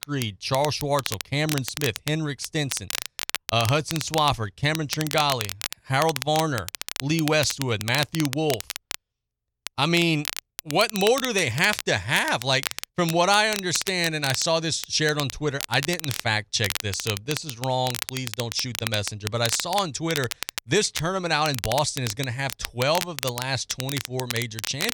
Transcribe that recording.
Reed, Charles Schwartzel, Cameron Smith, Henrik Stinson, uh, Hudson Swafford, Cameron Tringali, Harold Varner, Lee Westwood, Matthew Wolf. I mean, what more do they have to have? Like, from what I understand, and I saw this shared on Twitter, I didn't fact check this, so if this is wrong, please don't shoot the messenger. But I saw on Twitter this tournament out in Boston is going to have 12 of the last 24 major